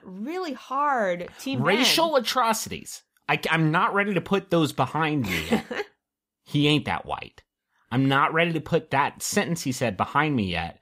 really hard, Team. Racial N. atrocities. I, I'm not ready to put those behind me. yet. he ain't that white. I'm not ready to put that sentence he said behind me yet